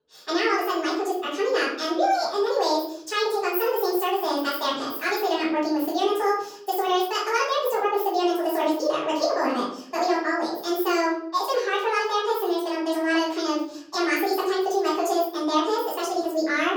And now all of a sudden, life coaches are coming up and really, in many ways, trying to take on some of the same services as therapists. Obviously, they're not working with severe mental disorders, but a lot of therapists don't work with severe mental disorders either. We're capable of it, but we don't always. And so it's been hard for a lot of therapists and there's been a there's a lot of kind of animosity sometimes between life coaches and therapists especially because we are